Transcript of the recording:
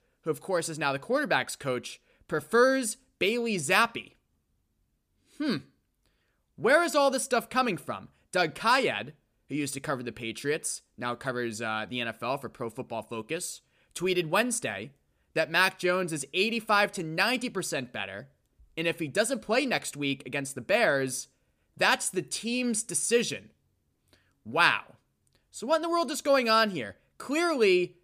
who of course is now the quarterback's coach prefers Bailey Zappi. Hmm. Where is all this stuff coming from? Doug Kayad who used to cover the Patriots, now covers uh, the NFL for Pro Football Focus, tweeted Wednesday that Mac Jones is 85 to 90% better. And if he doesn't play next week against the Bears, that's the team's decision. Wow. So, what in the world is going on here? Clearly,